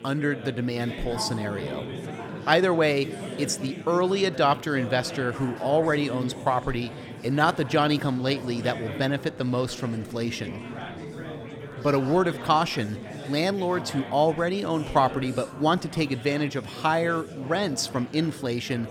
under the demand pull scenario. Either way, it's the early adopter investor who already owns property and not the Johnny come lately that will benefit the most from inflation. But a word of caution landlords who already own property but want to take advantage of higher rents from inflation